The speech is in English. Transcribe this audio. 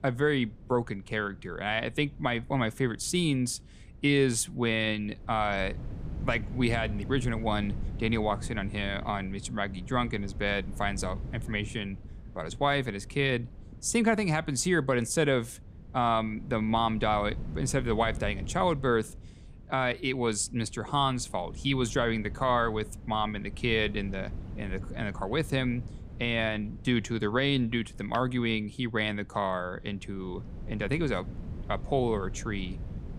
a very broken character and I, I think my one of my favorite scenes is when uh like we had in the original one, Daniel walks in on him on Mr. Maggie drunk in his bed and finds out information about his wife and his kid. Same kind of thing happens here, but instead of um, the mom dying, instead of the wife dying in childbirth, uh, it was Mr. Han's fault. He was driving the car with mom and the kid in the in the in the car with him, and due to the rain, due to them arguing, he ran the car into and I think it was a a pole or a tree.